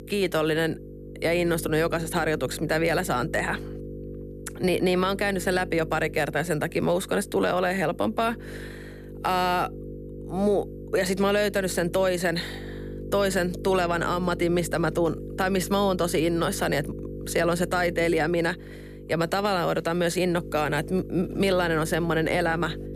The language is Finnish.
kiitollinen ja innostunut jokaisesta harjoituksesta, mitä vielä saan tehdä. Niin, niin mä oon käynyt sen läpi jo pari kertaa ja sen takia mä uskon, että tulee olemaan helpompaa. Ää, mu, ja sit mä oon löytänyt sen toisen, toisen tulevan ammatin, mistä mä tuun, tai mistä mä oon tosi innoissani, että siellä on se taiteilija minä. Ja mä tavallaan odotan myös innokkaana, että millainen on semmoinen elämä,